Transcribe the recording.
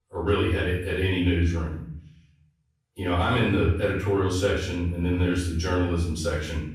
or really at at any newsroom. You know, I'm in the editorial section, and then there's the journalism section,